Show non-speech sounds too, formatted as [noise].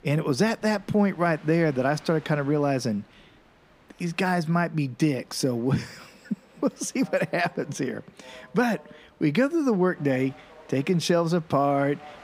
And it was at that point right there that I started kind of realizing, these guys might be dicks. So we'll, [laughs] we'll see what happens here. But we go through the workday. Taking shelves apart